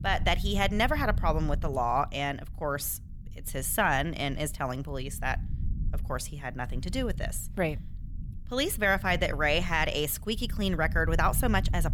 but that he had never had a problem with the law. And of course, it's his son and is telling police that, of course, he had nothing to do with this. Right. Police verified that Ray had a squeaky clean record without so much as a